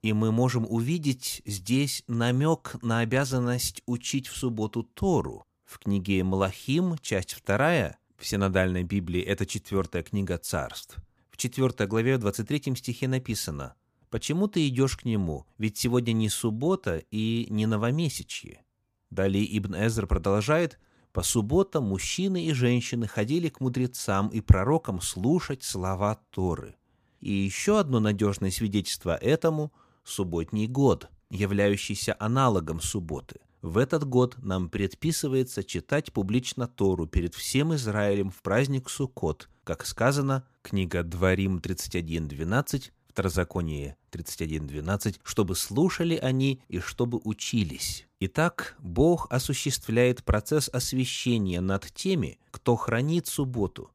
И мы можем увидеть здесь намек на обязанность учить в субботу Тору, в книге Малахим, часть 2, в Синодальной Библии, это четвертая книга царств. В 4 главе, в 23 стихе написано «Почему ты идешь к нему? Ведь сегодня не суббота и не новомесячье». Далее Ибн Эзр продолжает «По субботам мужчины и женщины ходили к мудрецам и пророкам слушать слова Торы». И еще одно надежное свидетельство этому – субботний год, являющийся аналогом субботы. «В этот год нам предписывается читать публично Тору перед всем Израилем в праздник Суккот, как сказано в Дворим 31.12, Второзаконие 31.12, чтобы слушали они и чтобы учились». Итак, Бог осуществляет процесс освящения над теми, кто хранит субботу,